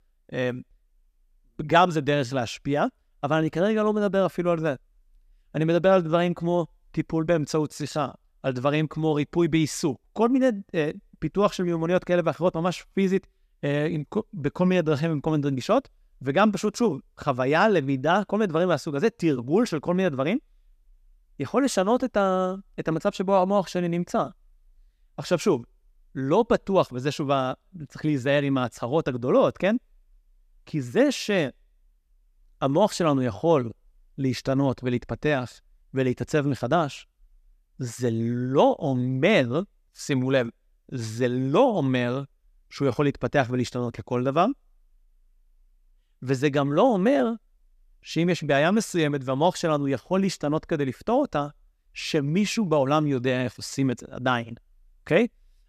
גם זה דרך להשפיע, אבל אני כרגע לא מדבר אפילו על זה. אני מדבר על דברים כמו טיפול באמצעות שיחה, על דברים כמו ריפוי באיסור, כל מיני פיתוח של מיומנויות כאלה ואחרות, ממש פיזית, בכל מיני דרכים, עם כל מיני דרגישות, וגם פשוט, שוב, חוויה, למידה, כל מיני דברים מהסוג הזה, תרגול של כל מיני דברים. יכול לשנות את, ה, את המצב שבו המוח שלי נמצא. עכשיו שוב, לא פתוח, וזה שוב צריך להיזהר עם ההצהרות הגדולות, כן? כי זה שהמוח שלנו יכול להשתנות ולהתפתח ולהתעצב מחדש, זה לא אומר, שימו לב, זה לא אומר שהוא יכול להתפתח ולהשתנות לכל דבר, וזה גם לא אומר שאם יש בעיה מסוימת והמוח שלנו יכול להשתנות כדי לפתור אותה, שמישהו בעולם יודע איך עושים את זה עדיין, אוקיי? Okay?